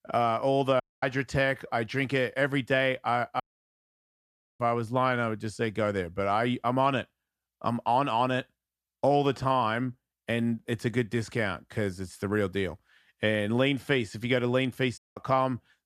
uh, all the Hydratech I drink it every day I am I was lying I would just say go there but I I'm on it I'm on on it all the time and it's a good discount because it's the real deal and lean feast if you go to leanfeast.com